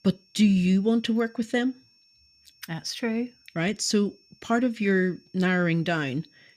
But do you want to work with them? That's true. Right. So part of your narrowing down